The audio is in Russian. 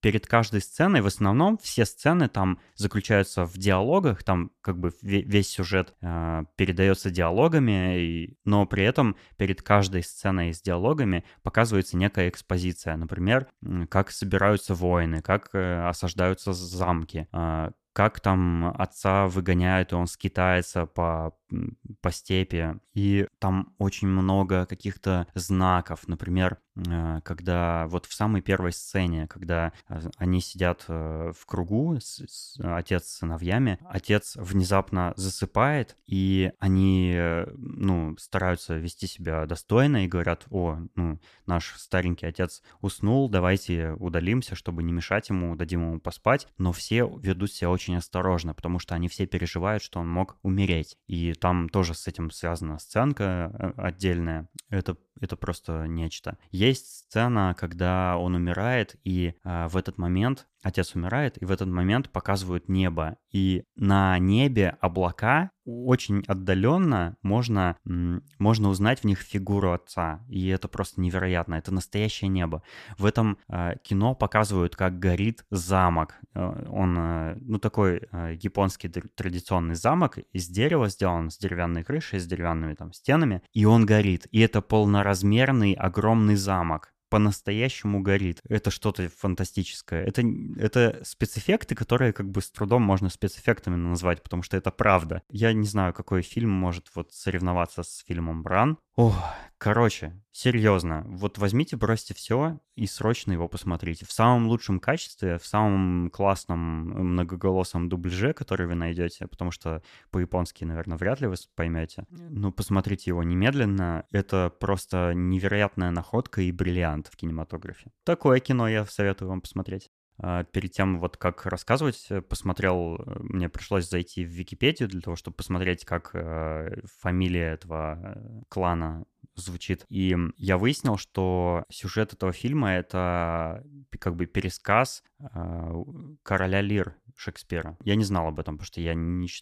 Перед каждой сценой в основном все сцены там заключаются в диалогах, там как бы весь сюжет э, передается диалогами, и... но при этом перед каждой сценой с диалогами показывается некая экспозиция. Например, как собираются воины, как осаждаются замки, э, как там отца выгоняют, и он скитается по, по степи. И там очень много каких-то знаков, например,. Когда вот в самой первой сцене, когда они сидят в кругу, с, с отец с сыновьями, отец внезапно засыпает, и они, ну, стараются вести себя достойно и говорят, о, ну, наш старенький отец уснул, давайте удалимся, чтобы не мешать ему, дадим ему поспать. Но все ведут себя очень осторожно, потому что они все переживают, что он мог умереть, и там тоже с этим связана сценка отдельная, это, это просто нечто... Есть сцена, когда он умирает, и а, в этот момент... Отец умирает, и в этот момент показывают небо, и на небе облака очень отдаленно можно можно узнать в них фигуру отца, и это просто невероятно, это настоящее небо. В этом кино показывают, как горит замок, он ну такой японский традиционный замок из дерева сделан, с деревянной крышей, с деревянными там стенами, и он горит, и это полноразмерный огромный замок по-настоящему горит это что-то фантастическое это это спецэффекты которые как бы с трудом можно спецэффектами назвать потому что это правда я не знаю какой фильм может вот соревноваться с фильмом Бран о короче серьезно вот возьмите бросьте все и срочно его посмотрите в самом лучшем качестве в самом классном многоголосом дубльже который вы найдете потому что по-японски наверное вряд ли вы поймете но посмотрите его немедленно это просто невероятная находка и бриллиант в кинематографе такое кино я советую вам посмотреть Перед тем, вот как рассказывать, посмотрел. Мне пришлось зайти в Википедию для того, чтобы посмотреть, как э, фамилия этого клана звучит. И я выяснил, что сюжет этого фильма это как бы пересказ э, короля Лир Шекспира. Я не знал об этом, потому что я не